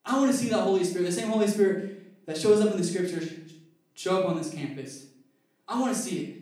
I want to see that Holy Spirit, the same Holy Spirit that shows up in the scriptures, show up on this campus. I want to see it.